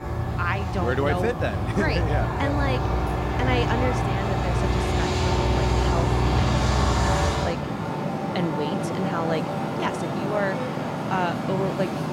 I don't know where do know. I fit then, right? yeah, and yeah. like, and I understand that there's such a spectrum with like health and like, like, and weight, and how like, yes, if you are uh over like